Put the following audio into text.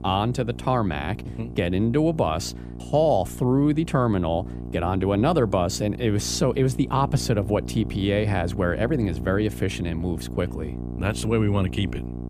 onto the tarmac mm-hmm. get into a bus haul through the terminal get onto another bus and it was so it was the opposite of what tpa has where everything is very efficient and moves quickly that's the way we want to keep it.